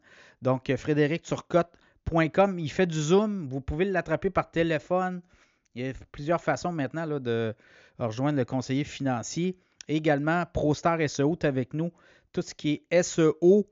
Donc, frédéric-turcotte.com, il fait du zoom, vous pouvez l'attraper par téléphone. Il y a plusieurs façons maintenant là, de rejoindre le conseiller financier. Également, ProStar SEO est avec nous. Tout ce qui est SEO,